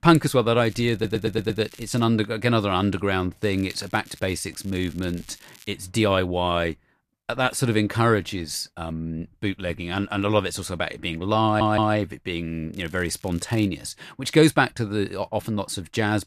Punk as well, that idea that it's an under- another underground thing, it's a back to basics movement, it's DIY. That sort of encourages um, bootlegging, and and a lot of it's also about it being live, it being you know very spontaneous, which goes back to the often lots of jazz